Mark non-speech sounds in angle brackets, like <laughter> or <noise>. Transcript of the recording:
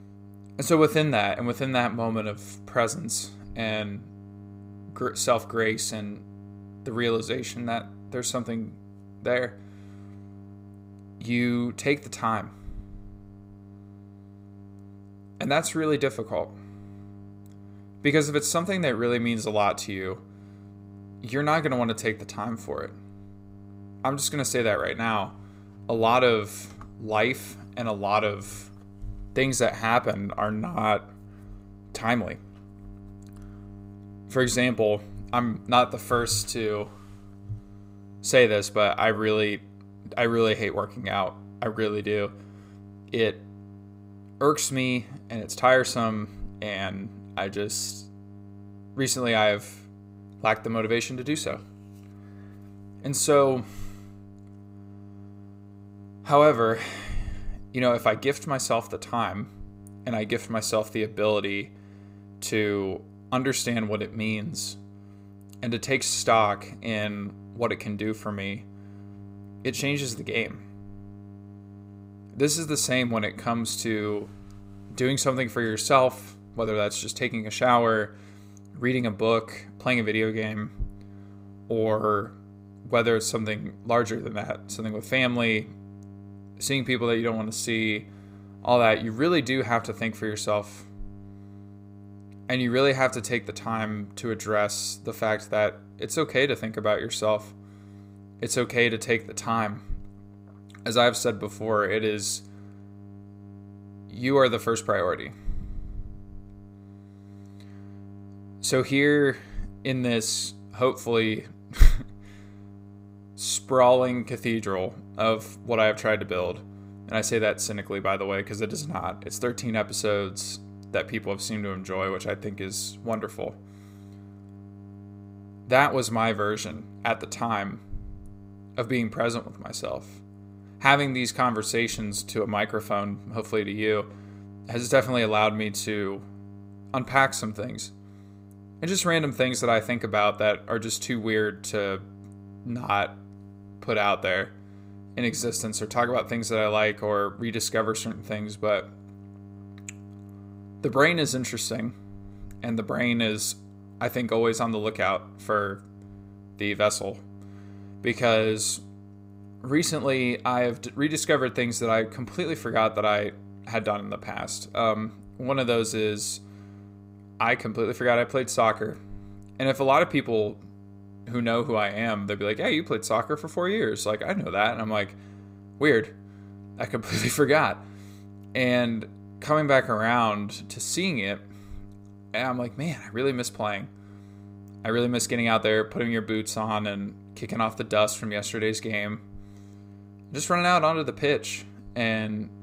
And so within that and within that moment of presence and self-grace and the realization that there's something there you take the time. And that's really difficult. Because if it's something that really means a lot to you You're not going to want to take the time for it. I'm just going to say that right now. A lot of life and a lot of things that happen are not timely. For example, I'm not the first to say this, but I really, I really hate working out. I really do. It irks me and it's tiresome. And I just recently I've. Lack the motivation to do so. And so, however, you know, if I gift myself the time and I gift myself the ability to understand what it means and to take stock in what it can do for me, it changes the game. This is the same when it comes to doing something for yourself, whether that's just taking a shower. Reading a book, playing a video game, or whether it's something larger than that, something with family, seeing people that you don't want to see, all that, you really do have to think for yourself. And you really have to take the time to address the fact that it's okay to think about yourself, it's okay to take the time. As I've said before, it is you are the first priority. So, here in this hopefully <laughs> sprawling cathedral of what I have tried to build, and I say that cynically, by the way, because it is not. It's 13 episodes that people have seemed to enjoy, which I think is wonderful. That was my version at the time of being present with myself. Having these conversations to a microphone, hopefully to you, has definitely allowed me to unpack some things. And just random things that I think about that are just too weird to not put out there in existence or talk about things that I like or rediscover certain things. But the brain is interesting. And the brain is, I think, always on the lookout for the vessel. Because recently I have rediscovered things that I completely forgot that I had done in the past. Um, one of those is. I completely forgot I played soccer. And if a lot of people who know who I am, they'd be like, Yeah, you played soccer for four years. Like, I know that. And I'm like, Weird. I completely forgot. And coming back around to seeing it, and I'm like, Man, I really miss playing. I really miss getting out there, putting your boots on, and kicking off the dust from yesterday's game. Just running out onto the pitch and